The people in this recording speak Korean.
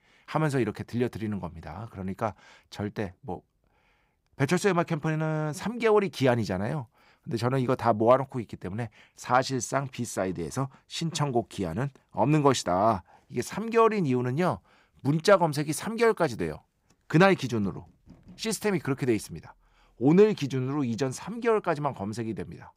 하면서 이렇게 들려드리는 겁니다 그러니까 절대 뭐 배철수 음악 캠프는 3개월이 기한이잖아요 근데 저는 이거 다 모아놓고 있기 때문에 사실상 비 사이드에서 신청곡 기한은 없는 것이다 이게 3개월인 이유는요. 문자 검색이 3개월까지 돼요. 그날 기준으로. 시스템이 그렇게 돼 있습니다. 오늘 기준으로 이전 3개월까지만 검색이 됩니다.